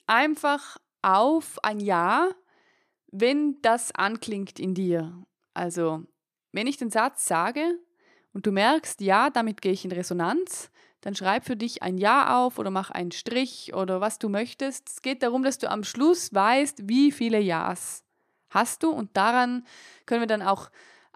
einfach auf ein Ja, wenn das anklingt in dir. Also, wenn ich den Satz sage, und du merkst, ja, damit gehe ich in Resonanz, dann schreib für dich ein Ja auf oder mach einen Strich oder was du möchtest. Es geht darum, dass du am Schluss weißt, wie viele Ja's hast du. Und daran können wir dann auch